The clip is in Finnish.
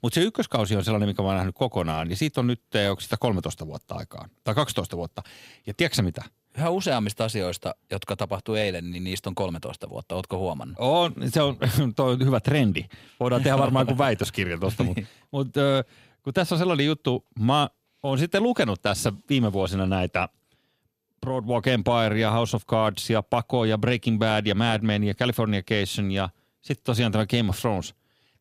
Mutta se ykköskausi on sellainen, mikä mä oon nähnyt kokonaan. Ja siitä on nyt, onko sitä 13 vuotta aikaan? Tai 12 vuotta. Ja tiedätkö sä mitä? Yhä useammista asioista, jotka tapahtui eilen, niin niistä on 13 vuotta. Otko huomannut? On, se on, toi on, hyvä trendi. Voidaan tehdä varmaan kuin väitöskirja tuosta. mutta kun tässä on sellainen juttu, mä oon sitten lukenut tässä viime vuosina näitä Broadwalk Empire ja House of Cards ja Pako ja Breaking Bad ja Mad Men ja California Cation ja sitten tosiaan tämä Game of Thrones.